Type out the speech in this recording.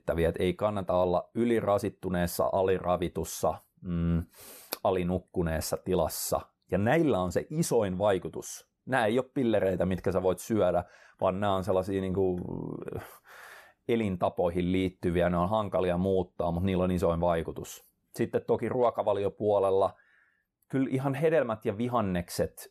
että ei kannata olla ylirasittuneessa, aliravitussa, mm, alinukkuneessa tilassa. Ja näillä on se isoin vaikutus. Nämä ei ole pillereitä, mitkä sä voit syödä, vaan nämä on sellaisia niin kuin, elintapoihin liittyviä. Ne on hankalia muuttaa, mutta niillä on isoin vaikutus. Sitten toki ruokavaliopuolella. Kyllä, ihan hedelmät ja vihannekset,